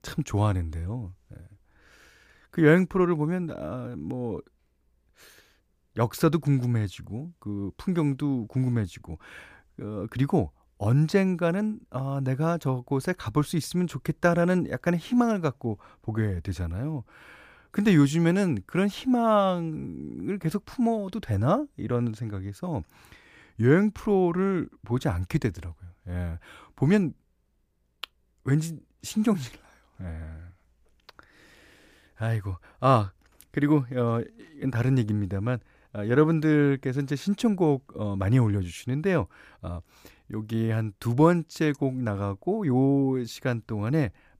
참 좋아하는데요. 그 여행 프로를 보면, 아 뭐, 역사도 궁금해지고, 그 풍경도 궁금해지고, 그리고, 언젠가는 어, 내가 저 곳에 가볼 수 있으면 좋겠다라는 약간의 희망을 갖고 보게 되잖아요. 근데 요즘에는 그런 희망을 계속 품어도 되나? 이런 생각에서 여행 프로를 보지 않게 되더라고요. 예. 보면 왠지 신경 질나요 예. 아이고. 아, 그리고, 어, 이건 다른 얘기입니다만, 어, 여러분들께서 이제 신청곡 어, 많이 올려주시는데요. 어, 여기 한두 번째 곡 나가고, 요 시간 동안에